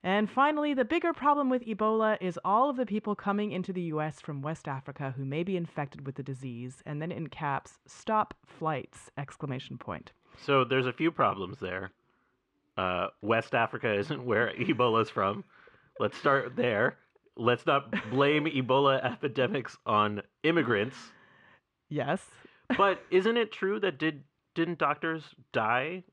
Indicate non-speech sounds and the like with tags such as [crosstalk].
and finally the bigger problem with ebola is all of the people coming into the u.s. from west africa who may be infected with the disease and then in caps stop flights exclamation point so there's a few problems there uh, west africa isn't where [laughs] ebola's from let's start there let's not blame [laughs] ebola epidemics on immigrants yes [laughs] but isn't it true that did didn't doctors die